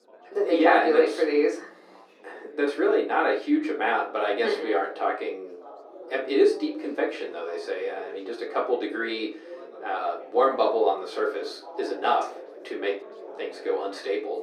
that they yeah, calculate for these. That's really not a huge amount, but I guess Mm-mm. we aren't talking it is deep convection, though, they say. I mean, just a couple degree uh, warm bubble on the surface is enough to make things go unstable